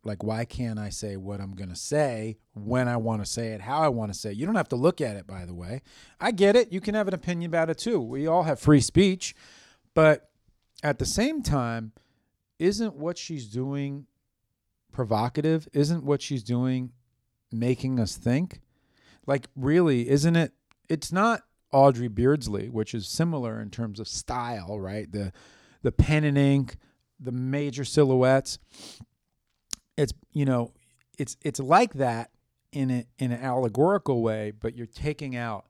like why can't i say what i'm going to say when i want to say it how i want to say it you don't have to look at it by the way i get it you can have an opinion about it too we all have free speech but at the same time isn't what she's doing provocative isn't what she's doing making us think like really isn't it it's not audrey beardsley which is similar in terms of style right the the pen and ink the major silhouettes it's you know it's, it's like that in, a, in an allegorical way but you're taking, out,